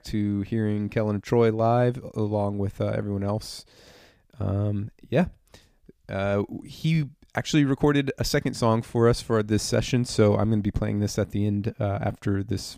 to hearing Kellen of Troy live, along with uh, everyone else. Um, yeah, uh, he actually recorded a second song for us for this session, so I'm going to be playing this at the end uh, after this